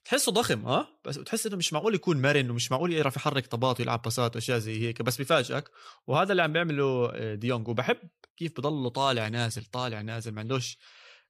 تحسه ضخم اه بس تحس انه مش معقول يكون مرن ومش معقول في يحرك طباط ويلعب باسات اشياء زي هيك بس بفاجئك وهذا اللي عم بيعمله ديونج وبحب كيف بضل طالع نازل طالع نازل ما